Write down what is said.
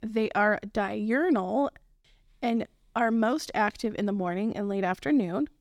they are diurnal and are most active in the morning and late afternoon.